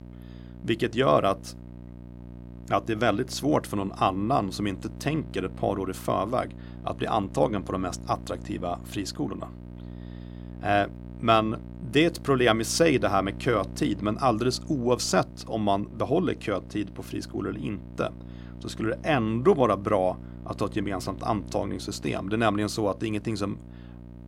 Vilket gör att att det är väldigt svårt för någon annan som inte tänker ett par år i förväg att bli antagen på de mest attraktiva friskolorna. Eh, men det är ett problem i sig det här med kötid men alldeles oavsett om man behåller kötid på friskolor eller inte så skulle det ändå vara bra att ha ett gemensamt antagningssystem. Det är nämligen så att det är ingenting som